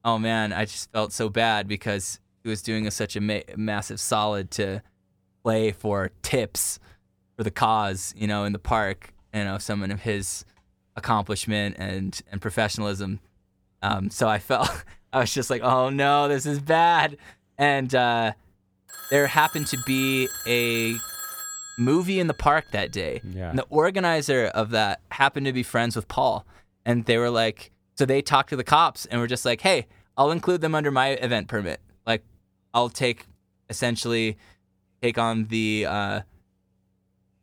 oh man i just felt so bad because he was doing a, such a ma- massive solid to play for tips for the cause you know in the park you know some of his accomplishment and and professionalism um so i felt i was just like oh no this is bad and uh there happened to be a Movie in the park that day, yeah. and the organizer of that happened to be friends with Paul, and they were like, so they talked to the cops and were just like, hey, I'll include them under my event permit, like I'll take essentially take on the uh,